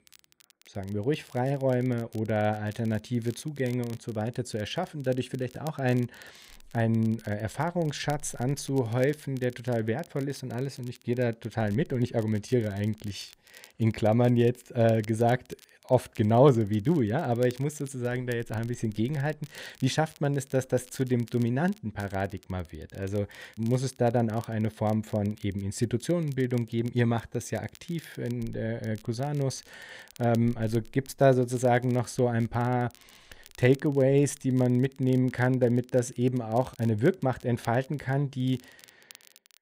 Sagen wir ruhig Freiräume oder alternative Zugänge und so weiter zu erschaffen, dadurch vielleicht auch einen, einen Erfahrungsschatz anzuhäufen, der total wertvoll ist und alles. Und ich gehe da total mit. Und ich argumentiere eigentlich in Klammern jetzt äh, gesagt. Oft genauso wie du, ja, aber ich muss sozusagen da jetzt auch ein bisschen gegenhalten. Wie schafft man es, dass das zu dem dominanten Paradigma wird? Also muss es da dann auch eine Form von eben Institutionenbildung geben? Ihr macht das ja aktiv in der Cusanus. Also gibt es da sozusagen noch so ein paar Takeaways, die man mitnehmen kann, damit das eben auch eine Wirkmacht entfalten kann, die